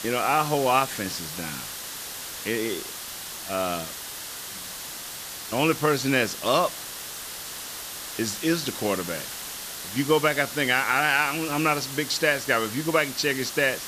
you know, our whole offense is down. It, uh, the only person that's up is is the quarterback. If you go back, I think I, I I'm not a big stats guy. but If you go back and check his stats,